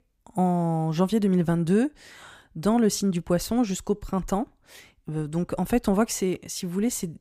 en janvier 2022, dans le signe du poisson jusqu'au printemps. Donc en fait, on voit que c'est, si vous voulez, c'est